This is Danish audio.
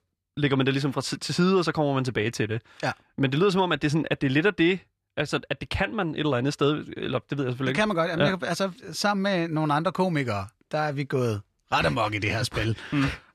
Lægger man det ligesom fra til side, og så kommer man tilbage til det. Ja. Men det lyder som om, at det sådan, at det er lidt af det, Altså, at det kan man et eller andet sted, eller det ved jeg selvfølgelig det kan ikke. man godt. Jamen, ja. jeg, altså, sammen med nogle andre komikere, der er vi gået ret amok i det her spil.